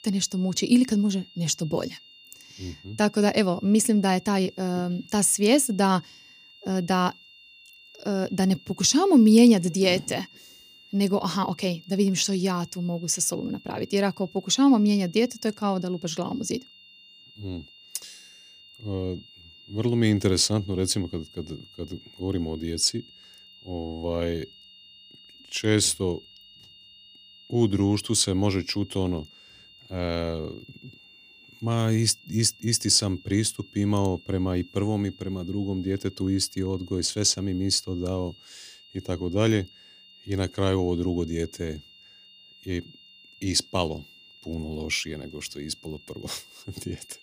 te nešto muči ili kad može nešto bolje. Mm-hmm. Tako da evo, mislim da je taj, ta svijest da da, da ne pokušavamo mijenjati dijete nego aha, ok, da vidim što ja tu mogu sa sobom napraviti. Jer ako pokušavamo mijenjati dijete, to je kao da lupaš glavom u zid. Mm. E, vrlo mi je interesantno, recimo, kad, kad, kad, govorimo o djeci, ovaj, često u društvu se može čuti ono, e, ma ist, ist, isti sam pristup imao prema i prvom i prema drugom djetetu, isti odgoj, sve sam im isto dao i tako dalje. I na kraju ovo drugo dijete je ispalo puno lošije nego što je ispalo prvo dijete.